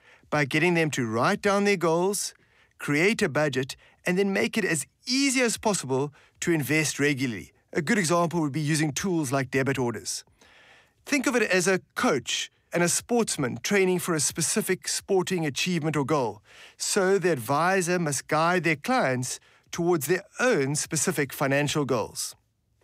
by getting them to write down their goals, create a budget, and then make it as easy as possible to invest regularly. A good example would be using tools like debit orders. Think of it as a coach and a sportsman training for a specific sporting achievement or goal so the advisor must guide their clients towards their own specific financial goals